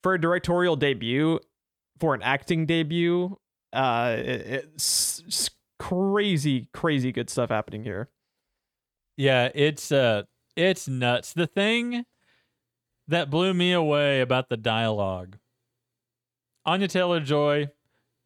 for a directorial debut for an acting debut. Uh, it's crazy, crazy good stuff happening here. Yeah, it's, uh, it's nuts. The thing that blew me away about the dialogue. Anya Taylor Joy,